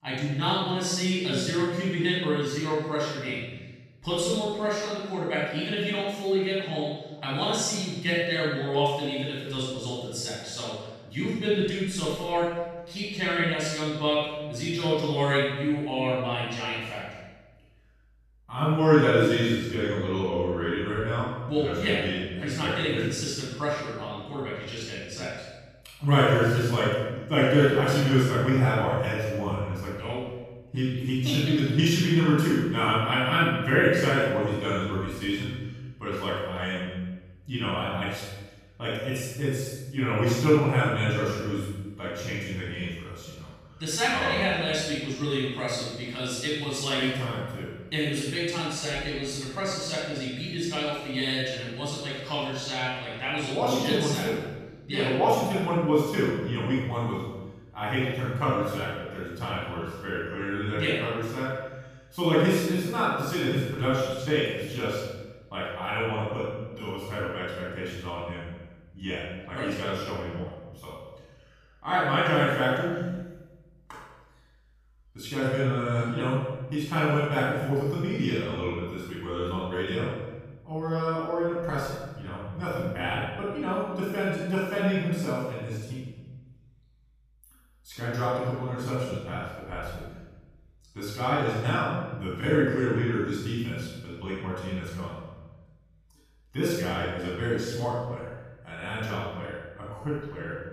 i do not want to see a zero qb hit or a zero pressure game put some more pressure on the quarterback even if you don't fully get home i want to see you get there more often even if it doesn't result in sacks so you've been the dude so far Keep carrying us, young Buck Aziz Jalali. You are my giant factor. I'm worried that Aziz is getting a little overrated right now. Well, and there's yeah. going to be expect- he's not getting there's- consistent pressure on the quarterback. He's just getting the sacks. Right. There's this, like like there's. I see people saying like we have our edge one, and it's like nope. He he should be the he should be number two. Now I'm I'm very excited for what he's done in his rookie season, but it's like I am, you know, I I like it's it's you know we still don't have an edge rusher who's. Like changing the game for us, you know. The sack um, that he had last week was really impressive because it was like. Big time, too. And it was a big time sack. It was an impressive sack because he beat his guy off the edge and it wasn't like a coverage sack. Like, that was the a big sack. The Washington one, too. Yeah. yeah, the Washington one was, too. You know, week one was. I hate the term coverage sack, but there's times where it's very clearly like yeah. a coverage sack. So, like, his, it's not to say that his production is fake. It's just, like, I don't want to put those type of expectations on him yet. Like, right. he's got to show me more. So. All right, my giant factor. This guy's been, uh, you know, he's kind of went back and forth with the media a little bit this week, whether it's on radio or in uh, or a presser. You know, nothing bad, but, you know, defend, defending himself and his team. This guy dropped a couple of interceptions past, the past week. This guy is now the very clear leader of this defense with Blake Martinez gone. This guy is a very smart player, an agile player, a quick player,